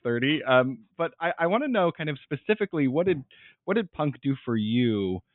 30 um, but i, I want to know kind of specifically what did what did punk do for you